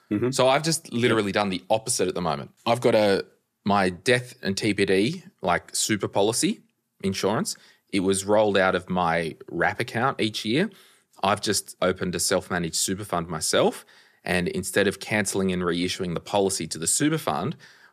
mm-hmm. so i've just literally done the opposite at the moment i've got a my death and tpd like super policy insurance it was rolled out of my wrap account each year i've just opened a self-managed super fund myself and instead of cancelling and reissuing the policy to the super fund